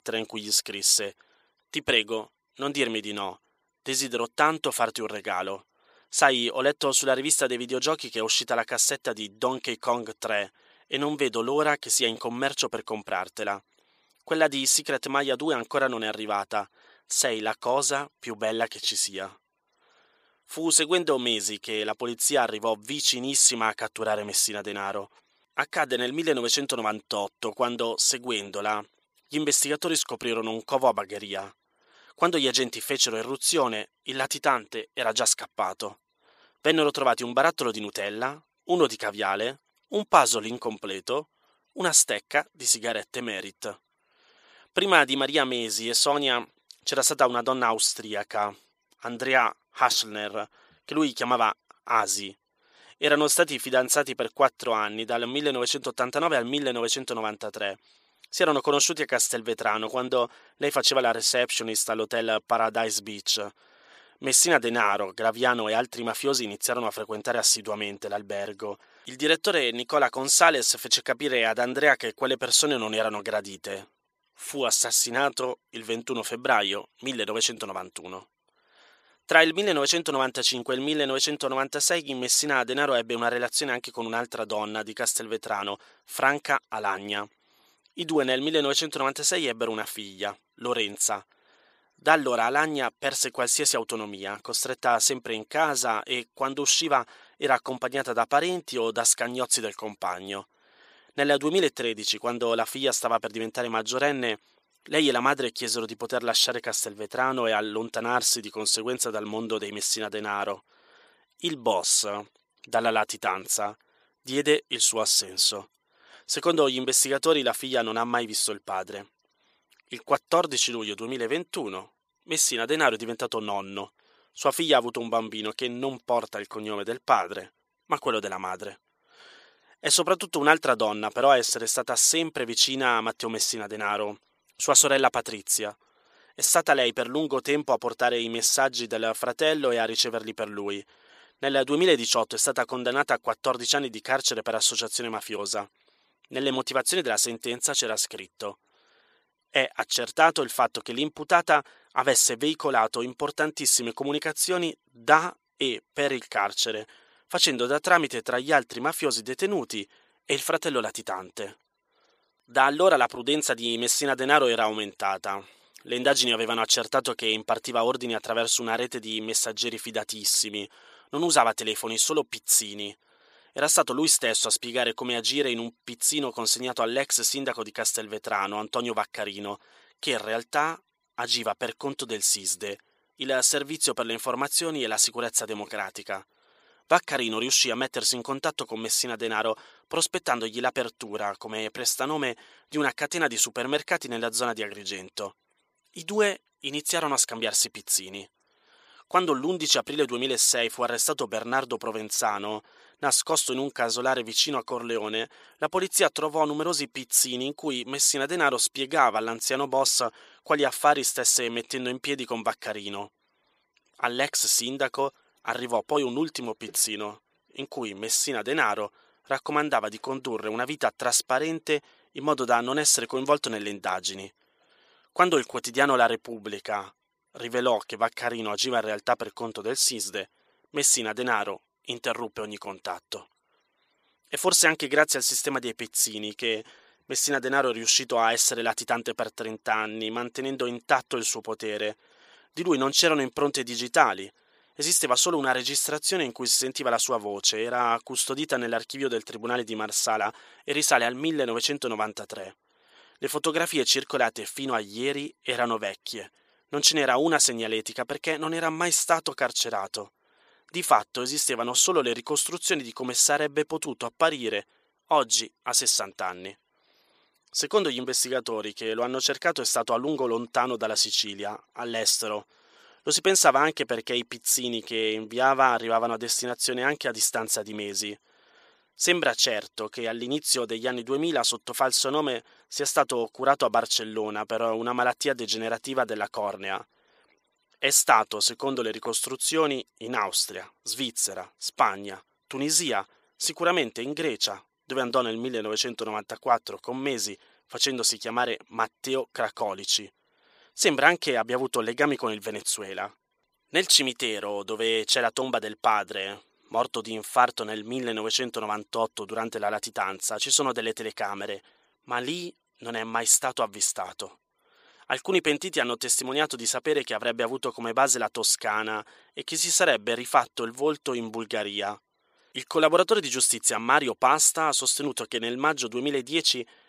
in cui gli scrisse Ti prego, non dirmi di no. Desidero tanto farti un regalo. Sai, ho letto sulla rivista dei videogiochi che è uscita la cassetta di Donkey Kong 3 e non vedo l'ora che sia in commercio per comprartela. Quella di Secret Maya 2 ancora non è arrivata. Sei la cosa più bella che ci sia. Fu seguendo mesi che la polizia arrivò vicinissima a catturare Messina Denaro. Accadde nel 1998, quando, seguendola, gli investigatori scoprirono un covo a bagheria. Quando gli agenti fecero irruzione, il latitante era già scappato. Vennero trovati un barattolo di Nutella, uno di caviale, un puzzle incompleto? Una stecca di sigarette merit. Prima di Maria Mesi e Sonia c'era stata una donna austriaca, Andrea Haschelner, che lui chiamava Asi. Erano stati fidanzati per quattro anni, dal 1989 al 1993. Si erano conosciuti a Castelvetrano, quando lei faceva la receptionist all'hotel Paradise Beach. Messina Denaro, Graviano e altri mafiosi iniziarono a frequentare assiduamente l'albergo. Il direttore Nicola Consales fece capire ad Andrea che quelle persone non erano gradite. Fu assassinato il 21 febbraio 1991. Tra il 1995 e il 1996, in Messina Adenaro ebbe una relazione anche con un'altra donna di Castelvetrano, Franca Alagna. I due nel 1996 ebbero una figlia, Lorenza. Da allora Alagna perse qualsiasi autonomia, costretta sempre in casa e, quando usciva, era accompagnata da parenti o da scagnozzi del compagno nel 2013 quando la figlia stava per diventare maggiorenne lei e la madre chiesero di poter lasciare Castelvetrano e allontanarsi di conseguenza dal mondo dei Messina Denaro il boss dalla latitanza diede il suo assenso secondo gli investigatori la figlia non ha mai visto il padre il 14 luglio 2021 Messina Denaro è diventato nonno sua figlia ha avuto un bambino che non porta il cognome del padre, ma quello della madre. È soprattutto un'altra donna, però, a essere stata sempre vicina a Matteo Messina Denaro, sua sorella Patrizia. È stata lei per lungo tempo a portare i messaggi del fratello e a riceverli per lui. Nel 2018 è stata condannata a 14 anni di carcere per associazione mafiosa. Nelle motivazioni della sentenza c'era scritto «È accertato il fatto che l'imputata avesse veicolato importantissime comunicazioni da e per il carcere, facendo da tramite tra gli altri mafiosi detenuti e il fratello latitante. Da allora la prudenza di Messina Denaro era aumentata. Le indagini avevano accertato che impartiva ordini attraverso una rete di messaggeri fidatissimi. Non usava telefoni, solo pizzini. Era stato lui stesso a spiegare come agire in un pizzino consegnato all'ex sindaco di Castelvetrano, Antonio Vaccarino, che in realtà agiva per conto del SISDE, il servizio per le informazioni e la sicurezza democratica. Vaccarino riuscì a mettersi in contatto con Messina Denaro, prospettandogli l'apertura, come prestanome, di una catena di supermercati nella zona di Agrigento. I due iniziarono a scambiarsi pizzini. Quando l'11 aprile 2006 fu arrestato Bernardo Provenzano, nascosto in un casolare vicino a Corleone, la polizia trovò numerosi pizzini in cui Messina Denaro spiegava all'anziano boss quali affari stesse mettendo in piedi con Vaccarino. All'ex sindaco arrivò poi un ultimo pezzino, in cui Messina Denaro raccomandava di condurre una vita trasparente in modo da non essere coinvolto nelle indagini. Quando il quotidiano La Repubblica rivelò che Vaccarino agiva in realtà per conto del SISDE, Messina Denaro interruppe ogni contatto. E forse anche grazie al sistema dei pezzini che Messina Denaro è riuscito a essere latitante per 30 anni, mantenendo intatto il suo potere. Di lui non c'erano impronte digitali, esisteva solo una registrazione in cui si sentiva la sua voce. Era custodita nell'archivio del Tribunale di Marsala e risale al 1993. Le fotografie circolate fino a ieri erano vecchie, non ce n'era una segnaletica perché non era mai stato carcerato. Di fatto esistevano solo le ricostruzioni di come sarebbe potuto apparire oggi, a 60 anni. Secondo gli investigatori che lo hanno cercato è stato a lungo lontano dalla Sicilia, all'estero. Lo si pensava anche perché i pizzini che inviava arrivavano a destinazione anche a distanza di mesi. Sembra certo che all'inizio degli anni 2000 sotto falso nome sia stato curato a Barcellona per una malattia degenerativa della cornea. È stato, secondo le ricostruzioni, in Austria, Svizzera, Spagna, Tunisia, sicuramente in Grecia. Dove andò nel 1994 con mesi facendosi chiamare Matteo Cracolici. Sembra anche abbia avuto legami con il Venezuela. Nel cimitero, dove c'è la tomba del padre, morto di infarto nel 1998 durante la latitanza, ci sono delle telecamere, ma lì non è mai stato avvistato. Alcuni pentiti hanno testimoniato di sapere che avrebbe avuto come base la Toscana e che si sarebbe rifatto il volto in Bulgaria. Il collaboratore di giustizia Mario Pasta ha sostenuto che nel maggio 2010